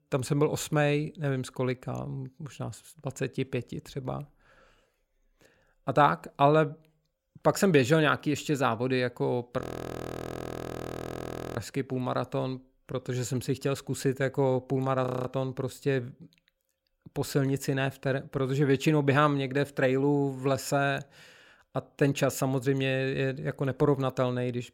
Tam jsem byl osmý, nevím zkolika, možná z kolika, možná 25 třeba. A tak, ale pak jsem běžel nějaký ještě závody jako pražský půlmaraton, protože jsem si chtěl zkusit jako půlmaraton prostě po silnici ne, v ter- protože většinou běhám někde v trailu, v lese a ten čas samozřejmě je jako neporovnatelný, když